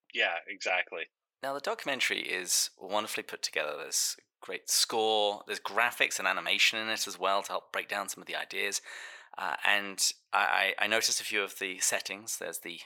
Yeah, exactly. Now, the documentary is wonderfully put together. There's a great score. There's graphics and animation in it as well to help break down some of the ideas. Uh, and I, I noticed a few of the settings. There's the